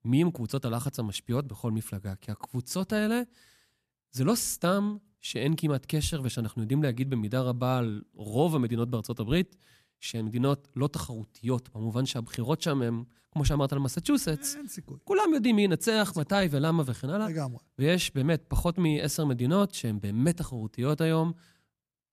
מי הם קבוצות הלחץ המשפיעות בכל מפלגה. כי הקבוצות האלה, זה לא סתם שאין כמעט קשר ושאנחנו יודעים להגיד במידה רבה על רוב המדינות בארצות הברית, שהן מדינות לא תחרותיות, במובן שהבחירות שם הן, כמו שאמרת על מסצ'וסטס, אין סיכוי. כולם יודעים מי ינצח, מתי ולמה וכן הלאה. לגמרי. ויש באמת פחות מעשר מדינות שהן באמת תחרותיות היום.